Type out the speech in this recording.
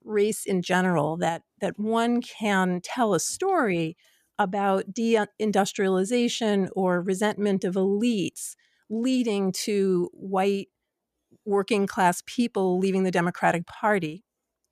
race in general. That that one can tell a story about deindustrialization or resentment of elites leading to white working class people leaving the democratic party